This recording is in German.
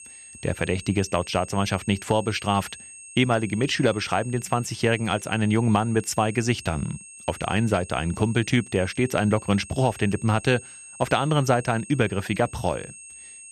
Der Verdächtige ist laut Staatsanwaltschaft nicht vorbestraft. Ehemalige Mitschüler beschreiben den 20-Jährigen als einen jungen Mann mit zwei Gesichtern. Auf der einen Seite ein Kumpeltyp, der stets einen lockeren Spruch auf den Lippen hatte. Auf der anderen Seite ein übergriffiger Proll.